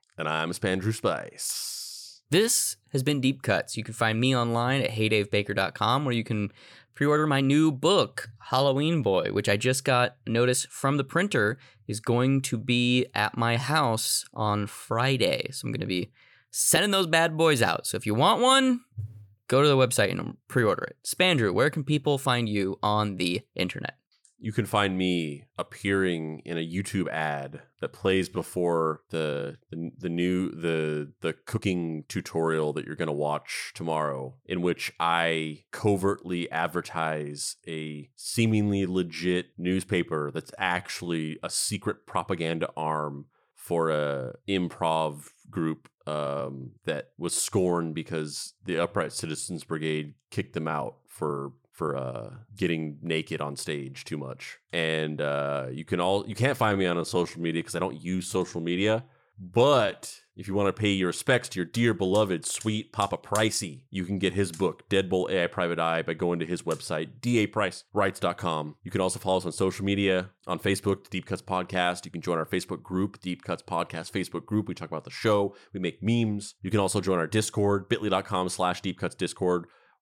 and i'm spandrew spice this has been deep cuts you can find me online at heydavebaker.com where you can Pre order my new book, Halloween Boy, which I just got notice from the printer is going to be at my house on Friday. So I'm going to be sending those bad boys out. So if you want one, go to the website and pre order it. Spandrew, where can people find you on the internet? you can find me appearing in a youtube ad that plays before the the, the new the the cooking tutorial that you're going to watch tomorrow in which i covertly advertise a seemingly legit newspaper that's actually a secret propaganda arm for a improv group um, that was scorned because the upright citizens brigade kicked them out for for uh, getting naked on stage too much. And uh, you can all you can't find me on social media because I don't use social media. But if you want to pay your respects to your dear beloved sweet Papa Pricey, you can get his book, Dead Bull AI Private Eye, by going to his website, dapricewrites.com. You can also follow us on social media on Facebook, the Deep Cuts Podcast. You can join our Facebook group, Deep Cuts Podcast Facebook group. We talk about the show, we make memes. You can also join our Discord, bit.ly.com/slash deep cuts discord.